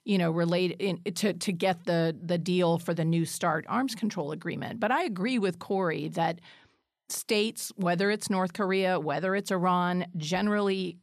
you know, relate in, to to get the the deal for the new START arms control agreement. But I agree with Corey that states, whether it's North Korea, whether it's Iran, generally